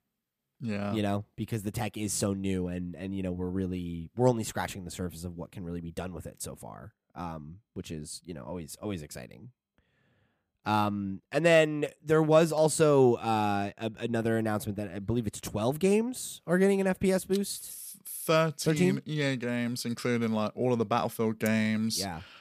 Yeah, you know because the tech is so new and and you know we're really we're only scratching the surface of what can really be done with it so far. Um, which is you know always always exciting. Um, and then there was also uh a, another announcement that I believe it's twelve games are getting an FPS boost. Thirteen, Thirteen? EA games, including like all of the Battlefield games. Yeah.